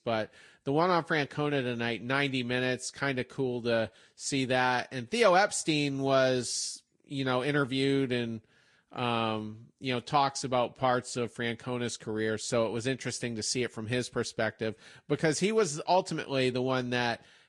But the one on francona tonight 90 minutes kind of cool to see that and theo epstein was you know interviewed and um, you know talks about parts of francona's career so it was interesting to see it from his perspective because he was ultimately the one that